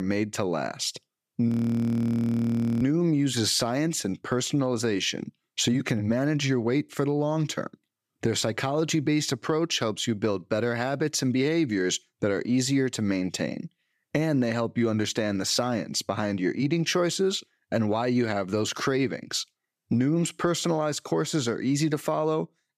made to last. Noom uses science and personalization so you can manage your weight for the long term. Their psychology based approach helps you build better habits and behaviors that are easier to maintain. And they help you understand the science behind your eating choices and why you have those cravings. Noom's personalized courses are easy to follow.